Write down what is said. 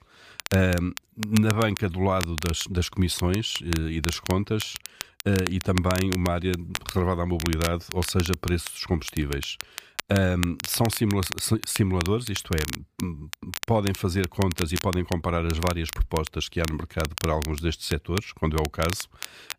uh, na banca do lado das, das comissões uh, e das contas, uh, e também uma área reservada à mobilidade, ou seja, preços dos combustíveis. Um, são simula- simuladores, isto é, podem fazer contas e podem comparar as várias propostas que há no mercado para alguns destes setores, quando é o caso,